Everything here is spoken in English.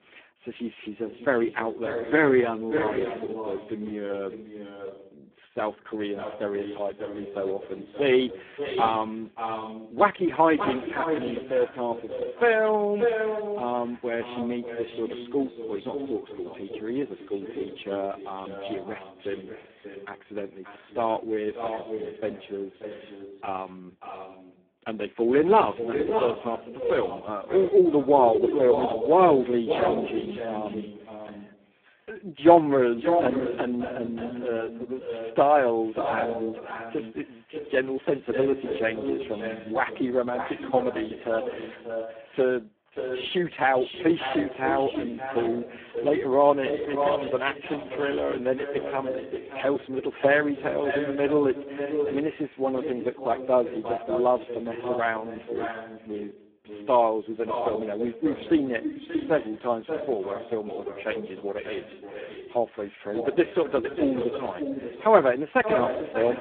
so she's she's a very out there, very unlike sort of the demure south korean stereotype that we so often see um, wacky hijinks happen in the first half of the film um, where she meets this sort of school well he's not a sort of school teacher he is a school teacher um, she arrests him accidentally to start with they have some adventures um, and they fall in love and that's the first half of the film uh, all, all the while the film is wildly changing um, genres and, and and uh sort of styles and just just general sensibility changes from wacky romantic comedy to to shoot out, please shoot out, and to later on it becomes an action thriller and then it becomes it tells some little fairy tales in the middle. It's I mean this is one of the things that Quack does. He just loves to mess around with with styles within a film. You know, we've we've seen it several times before where a film sort of changes what it is halfway through, but this sort of does it all the time. However, in the second half of the film,